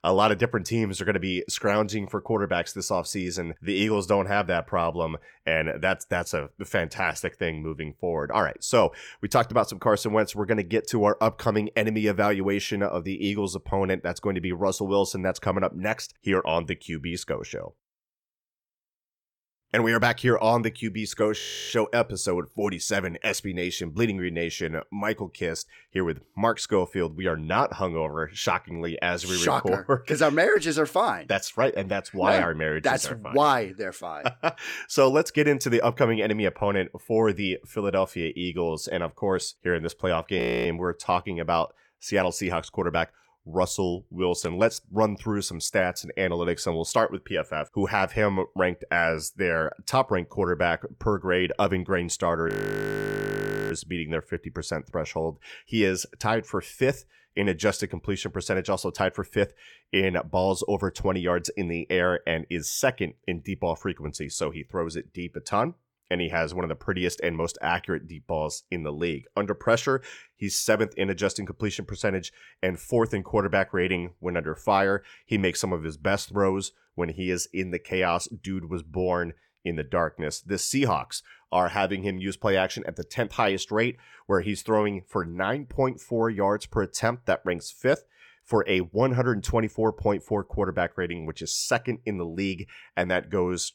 a lot of different teams are going to be scrounging for quarterbacks this offseason. The Eagles don't have that problem. And that's, that's a fantastic thing moving forward. All right. So we talked about some Carson Wentz. We're going to get to our upcoming enemy evaluation of the Eagles opponent. That's going to be Russell Wilson. That's coming up next here on the QB SCO show. And we are back here on the QB SCO show episode 47, SB Nation, Bleeding Green Nation. Michael Kist, here with Mark Schofield. We are not hungover, shockingly, as we were. Because our marriages are fine. That's right. And that's why no, our marriages are fine. That's why they're fine. so let's get into the upcoming enemy opponent for the Philadelphia Eagles. And of course, here in this playoff game, we're talking about Seattle Seahawks quarterback. Russell Wilson. Let's run through some stats and analytics, and we'll start with PFF, who have him ranked as their top ranked quarterback per grade of ingrained starters, beating their 50% threshold. He is tied for fifth in adjusted completion percentage, also tied for fifth in balls over 20 yards in the air, and is second in deep ball frequency. So he throws it deep a ton. And he has one of the prettiest and most accurate deep balls in the league. Under pressure, he's seventh in adjusting completion percentage and fourth in quarterback rating when under fire. He makes some of his best throws when he is in the chaos. Dude was born in the darkness. The Seahawks are having him use play action at the 10th highest rate, where he's throwing for 9.4 yards per attempt. That ranks fifth. For a 124.4 quarterback rating, which is second in the league, and that goes